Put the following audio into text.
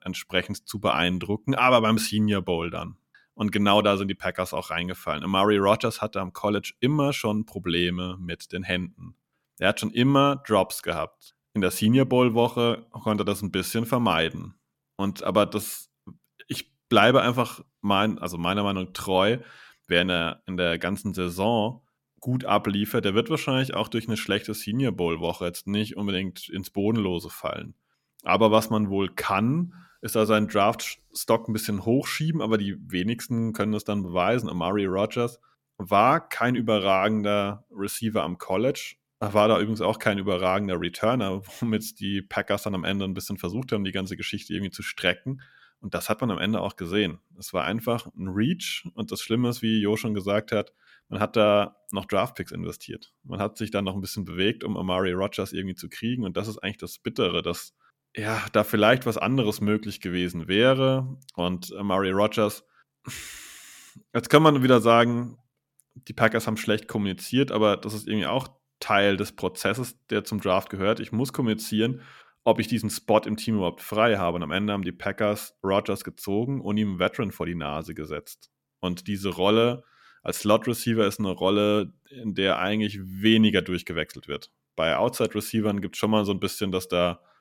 entsprechend zu beeindrucken, aber beim Senior Bowl dann. Und genau da sind die Packers auch reingefallen. Amari Rogers hatte am College immer schon Probleme mit den Händen. Er hat schon immer Drops gehabt. In der Senior Bowl Woche konnte er das ein bisschen vermeiden. Und, aber das, Bleibe einfach mein, also meiner Meinung nach, treu, wer in der, in der ganzen Saison gut abliefert, der wird wahrscheinlich auch durch eine schlechte Senior Bowl-Woche jetzt nicht unbedingt ins Bodenlose fallen. Aber was man wohl kann, ist da also seinen Stock ein bisschen hochschieben, aber die wenigsten können das dann beweisen. Amari Rogers war kein überragender Receiver am College, war da übrigens auch kein überragender Returner, womit die Packers dann am Ende ein bisschen versucht haben, die ganze Geschichte irgendwie zu strecken. Und das hat man am Ende auch gesehen. Es war einfach ein Reach und das Schlimme ist, wie Jo schon gesagt hat, man hat da noch Draftpicks investiert. Man hat sich dann noch ein bisschen bewegt, um Amari Rogers irgendwie zu kriegen. Und das ist eigentlich das Bittere, dass ja, da vielleicht was anderes möglich gewesen wäre. Und Amari Rogers, jetzt kann man wieder sagen, die Packers haben schlecht kommuniziert, aber das ist irgendwie auch Teil des Prozesses, der zum Draft gehört. Ich muss kommunizieren. Ob ich diesen Spot im Team überhaupt frei habe. Und am Ende haben die Packers Rogers gezogen und ihm Veteran vor die Nase gesetzt. Und diese Rolle als Slot-Receiver ist eine Rolle, in der eigentlich weniger durchgewechselt wird. Bei outside receivern gibt es schon mal so ein bisschen, dass da